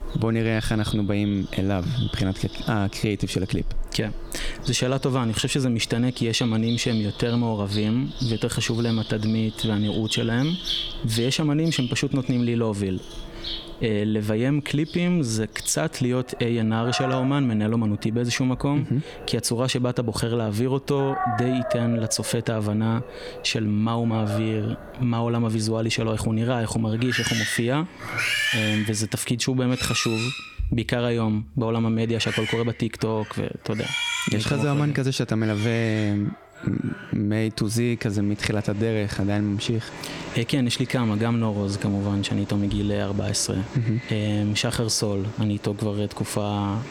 בוא נראה איך אנחנו באים אליו מבחינת הקריאיטיב של הקליפ. כן, זו שאלה טובה. אני חושב שזה משתנה כי יש אמנים שהם יותר מעורבים, ויותר חשוב להם התדמית והנראות שלהם, ויש אמנים שהם פשוט נותנים לי להוביל. לביים קליפים זה קצת להיות ANR של האומן, מנהל אמנותי באיזשהו מקום, כי הצורה שבה אתה בוחר להעביר אותו די ייתן לצופה את ההבנה של מה הוא מעביר. מה העולם הוויזואלי שלו, איך הוא נראה, איך הוא מרגיש, איך הוא מופיע. וזה תפקיד שהוא באמת חשוב, בעיקר היום, בעולם המדיה, שהכל קורה בטיק-טוק, ואתה יודע. יש לך איזה אמן כזה שאתה מלווה מיי-טו-זי, כזה מתחילת הדרך, עדיין ממשיך? כן, יש לי כמה, גם נורוז, כמובן, שאני איתו מגיל 14. שחר סול, אני איתו כבר תקופה